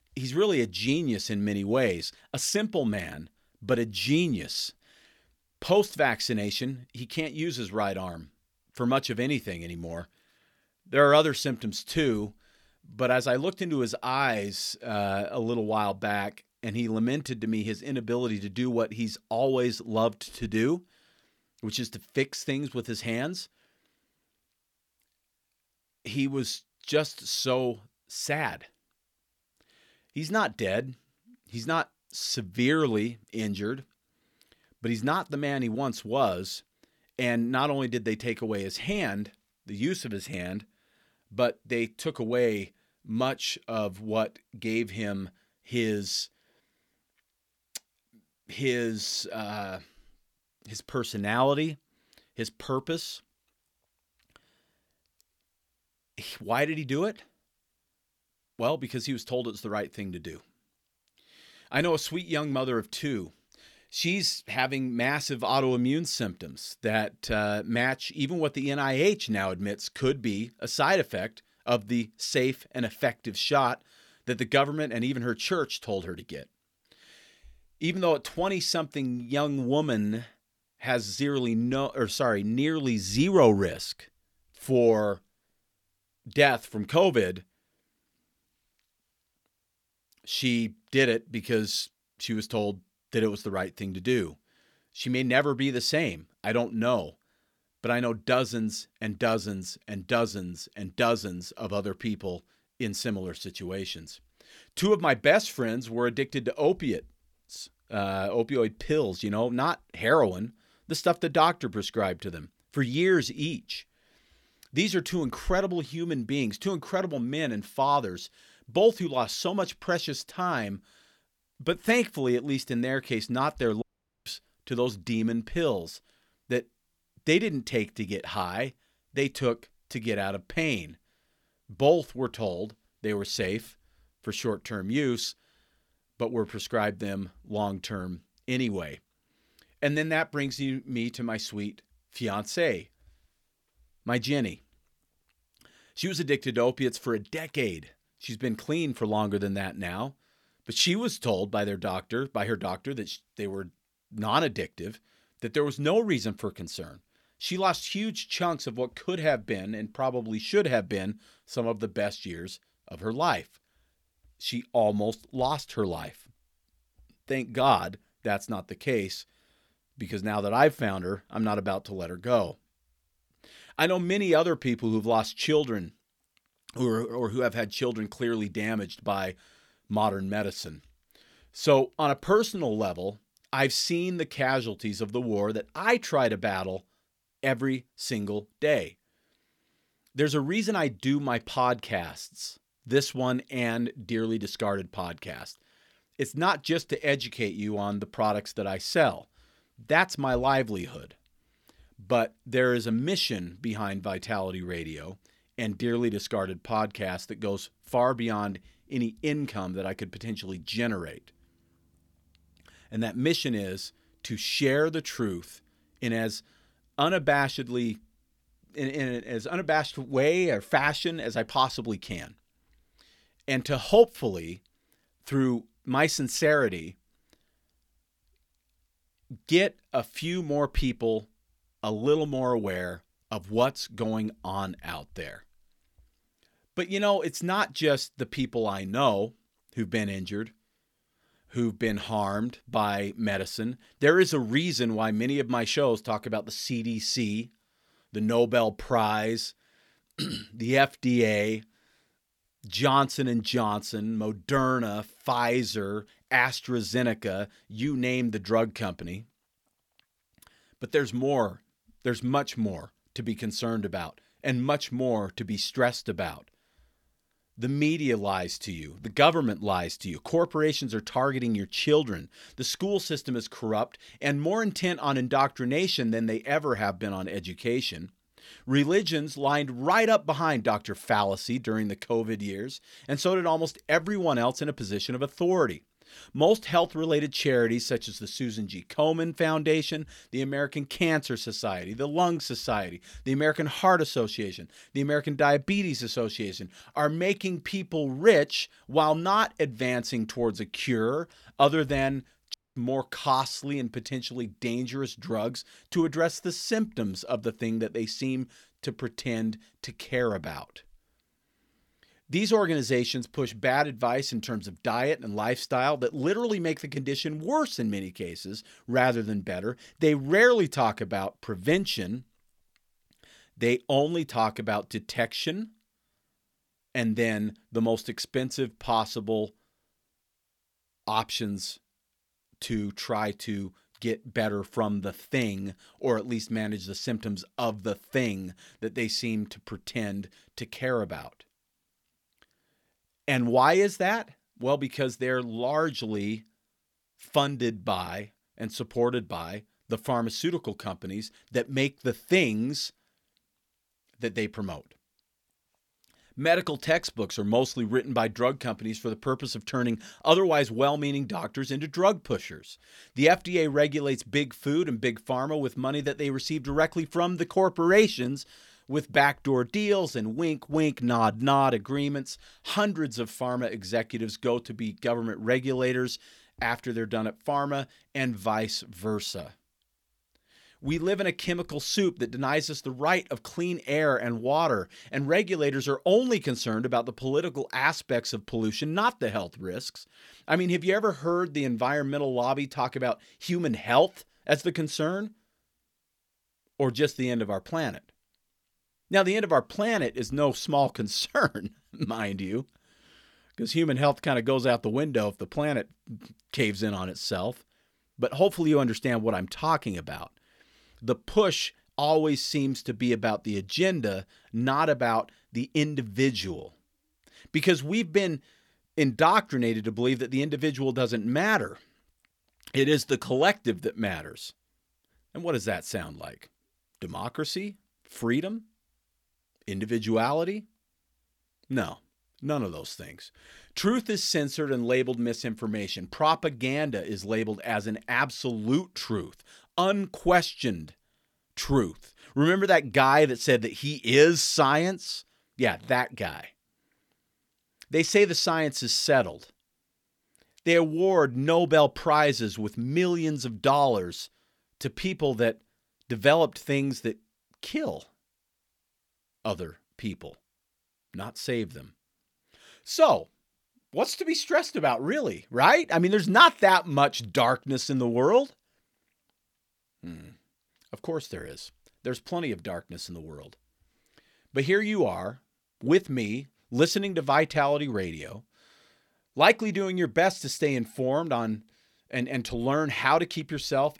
He's really a genius in many ways. A simple man, but a genius. Post vaccination, he can't use his right arm for much of anything anymore. There are other symptoms too. But as I looked into his eyes uh, a little while back, and he lamented to me his inability to do what he's always loved to do, which is to fix things with his hands, he was just so sad. He's not dead, he's not severely injured, but he's not the man he once was. And not only did they take away his hand, the use of his hand, but they took away. Much of what gave him his, his, uh, his personality, his purpose. Why did he do it? Well, because he was told it's the right thing to do. I know a sweet young mother of two. She's having massive autoimmune symptoms that uh, match even what the NIH now admits could be a side effect. Of the safe and effective shot that the government and even her church told her to get. Even though a 20-something young woman has nearly no, or sorry, nearly zero risk for death from COVID, she did it because she was told that it was the right thing to do. She may never be the same. I don't know. But I know dozens and dozens and dozens and dozens of other people in similar situations. Two of my best friends were addicted to opiates, uh, opioid pills, you know, not heroin, the stuff the doctor prescribed to them for years each. These are two incredible human beings, two incredible men and fathers, both who lost so much precious time, but thankfully, at least in their case, not their lives, to those demon pills. They didn't take to get high, they took to get out of pain. Both were told they were safe for short-term use, but were prescribed them long-term anyway. And then that brings me to my sweet fiance, my Jenny. She was addicted to opiates for a decade. She's been clean for longer than that now, but she was told by their doctor, by her doctor that they were non-addictive, that there was no reason for concern. She lost huge chunks of what could have been and probably should have been some of the best years of her life. She almost lost her life. Thank God that's not the case, because now that I've found her, I'm not about to let her go. I know many other people who've lost children or, or who have had children clearly damaged by modern medicine. So, on a personal level, I've seen the casualties of the war that I try to battle. Every single day. There's a reason I do my podcasts, this one and Dearly Discarded Podcast. It's not just to educate you on the products that I sell, that's my livelihood. But there is a mission behind Vitality Radio and Dearly Discarded Podcast that goes far beyond any income that I could potentially generate. And that mission is to share the truth in as unabashedly in, in as unabashed way or fashion as i possibly can and to hopefully through my sincerity get a few more people a little more aware of what's going on out there but you know it's not just the people i know who've been injured who've been harmed by medicine. There is a reason why many of my shows talk about the CDC, the Nobel Prize, the FDA, Johnson and Johnson, Moderna, Pfizer, AstraZeneca, you name the drug company. But there's more. There's much more to be concerned about and much more to be stressed about. The media lies to you. The government lies to you. Corporations are targeting your children. The school system is corrupt and more intent on indoctrination than they ever have been on education. Religions lined right up behind Dr. Fallacy during the COVID years, and so did almost everyone else in a position of authority. Most health related charities, such as the Susan G. Komen Foundation, the American Cancer Society, the Lung Society, the American Heart Association, the American Diabetes Association, are making people rich while not advancing towards a cure other than just more costly and potentially dangerous drugs to address the symptoms of the thing that they seem to pretend to care about. These organizations push bad advice in terms of diet and lifestyle that literally make the condition worse in many cases rather than better. They rarely talk about prevention, they only talk about detection and then the most expensive possible options to try to get better from the thing or at least manage the symptoms of the thing that they seem to pretend to care about. And why is that? Well, because they're largely funded by and supported by the pharmaceutical companies that make the things that they promote. Medical textbooks are mostly written by drug companies for the purpose of turning otherwise well meaning doctors into drug pushers. The FDA regulates big food and big pharma with money that they receive directly from the corporations. With backdoor deals and wink, wink, nod, nod agreements, hundreds of pharma executives go to be government regulators after they're done at pharma and vice versa. We live in a chemical soup that denies us the right of clean air and water, and regulators are only concerned about the political aspects of pollution, not the health risks. I mean, have you ever heard the environmental lobby talk about human health as the concern or just the end of our planet? Now, the end of our planet is no small concern, mind you, because human health kind of goes out the window if the planet caves in on itself. But hopefully, you understand what I'm talking about. The push always seems to be about the agenda, not about the individual. Because we've been indoctrinated to believe that the individual doesn't matter, it is the collective that matters. And what does that sound like? Democracy? Freedom? Individuality? No, none of those things. Truth is censored and labeled misinformation. Propaganda is labeled as an absolute truth, unquestioned truth. Remember that guy that said that he is science? Yeah, that guy. They say the science is settled. They award Nobel Prizes with millions of dollars to people that developed things that kill. Other people, not save them. So, what's to be stressed about, really, right? I mean, there's not that much darkness in the world. Hmm. Of course, there is. There's plenty of darkness in the world. But here you are with me, listening to Vitality Radio, likely doing your best to stay informed on and, and to learn how to keep yourself